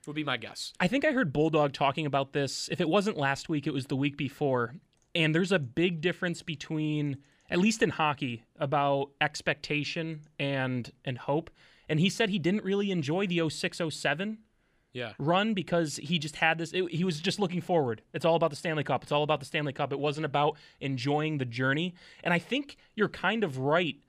Would be my guess. I think I heard Bulldog talking about this. If it wasn't last week, it was the week before. And there's a big difference between, at least in hockey, about expectation and and hope. And he said he didn't really enjoy the 06 07 yeah. run because he just had this. It, he was just looking forward. It's all about the Stanley Cup. It's all about the Stanley Cup. It wasn't about enjoying the journey. And I think you're kind of right